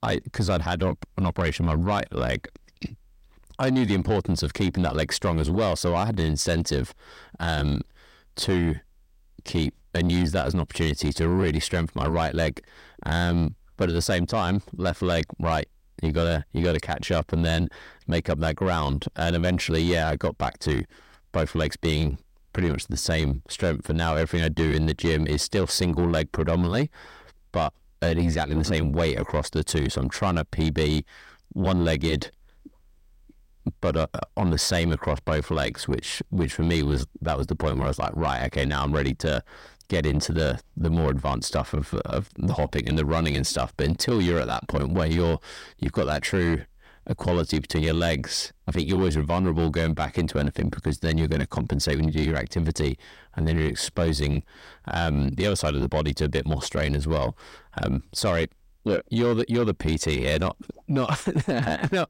I cuz I'd had op- an operation on my right leg I knew the importance of keeping that leg strong as well, so I had an incentive um to keep and use that as an opportunity to really strengthen my right leg. Um but at the same time, left leg, right, you got to you got to catch up and then make up that ground and eventually yeah, I got back to both legs being pretty much the same strength for now everything i do in the gym is still single leg predominantly but at exactly the mm-hmm. same weight across the two so i'm trying to pb one-legged but uh, on the same across both legs which which for me was that was the point where i was like right okay now i'm ready to get into the the more advanced stuff of, of the hopping and the running and stuff but until you're at that point where you're you've got that true Quality between your legs i think you're always vulnerable going back into anything because then you're going to compensate when you do your activity and then you're exposing um the other side of the body to a bit more strain as well um sorry yeah. you're the you're the pt here not not,